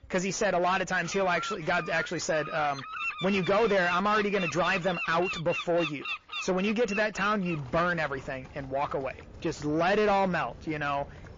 Cause he said a lot of times he'll actually God actually said, um, when you go there, I'm already going to drive them out before you. So, when you get to that town, you burn everything and walk away. Just let it all melt, you know,